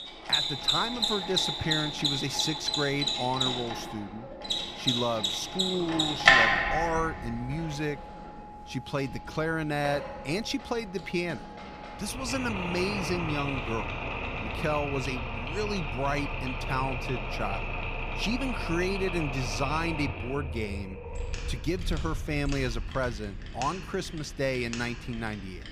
At the time of her disappearance, she was a sixth grade honor roll student. She loved school, she loved art and music. She played the clarinet and she played the piano. This was an amazing young girl. Mikkel was a really bright and talented child. She even created and designed a board game to give to her family as a present on Christmas Day in